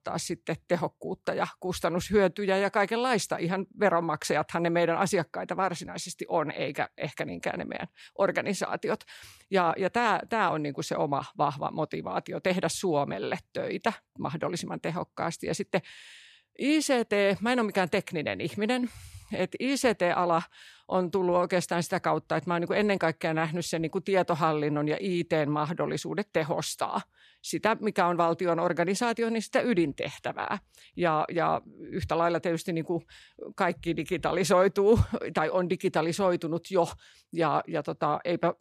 sitten tehokkuutta ja kustannushyötyjä ja kaikenlaista. Ihan veronmaksajathan ne meidän asiakkaita varsinaisesti on, eikä ehkä niinkään ne meidän organisaatiot. Ja, ja tämä on niinku se oma vahva motivaatio, tehdä Suomelle töitä mahdollisimman tehokkaasti. Ja sitten ICT, mä en ole mikään tekninen ihminen. Et ICT-ala on tullut oikeastaan sitä kautta, että mä oon niin ennen kaikkea nähnyt sen niin tietohallinnon ja IT-mahdollisuudet tehostaa sitä, mikä on valtion organisaatio, niin sitä ydintehtävää. Ja, ja yhtä lailla tietysti niin kaikki digitalisoituu tai on digitalisoitunut jo, ja, ja tota, eipä,